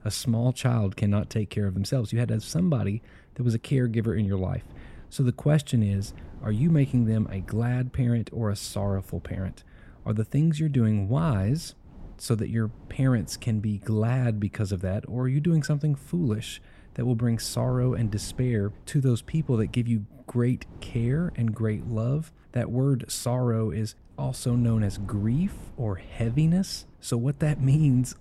a small child cannot take care of themselves you had to have somebody that was a caregiver in your life so, the question is Are you making them a glad parent or a sorrowful parent? Are the things you're doing wise so that your parents can be glad because of that? Or are you doing something foolish that will bring sorrow and despair to those people that give you great care and great love? That word sorrow is also known as grief or heaviness. So, what that means